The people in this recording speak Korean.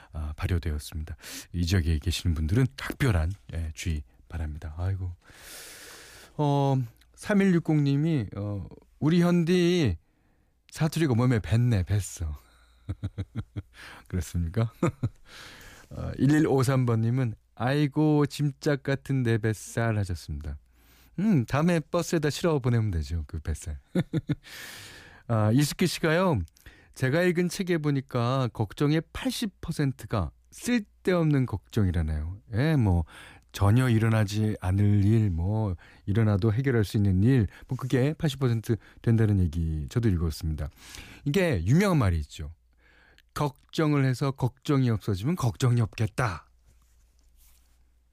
발효되었습니다. 이 지역에 계시는 분들은 각별한 주의 바랍니다. 아이고. 어, 3160님이, 어, 우리 현디 사투리가 몸에 뱄네, 뱄어. 그렇습니까 아, 1153번님은 아이고 짐짝같은내 뱃살 하셨습니다 음 다음에 버스에다 실어 보내면 되죠 그 뱃살 아, 이수기씨가요 제가 읽은 책에 보니까 걱정의 80%가 쓸데없는 걱정이라네요에뭐 예, 전혀 일어나지 않을 일뭐 일어나도 해결할 수 있는 일뭐 그게 80% 된다는 얘기 저도 읽었습니다 이게 유명한 말이 있죠 걱정을 해서 걱정이 없어지면 걱정이 없겠다.